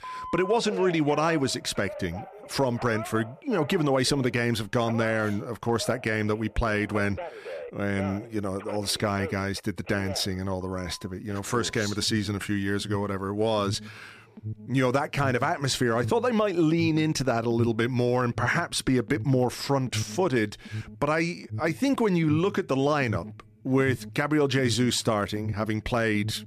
but it wasn't really what i was expecting from brentford you know given the way some of the games have gone there and of course that game that we played when when you know all the sky guys did the dancing and all the rest of it you know first of game of the season a few years ago whatever it was you know that kind of atmosphere. I thought they might lean into that a little bit more and perhaps be a bit more front footed. But i I think when you look at the lineup with Gabriel Jesus starting, having played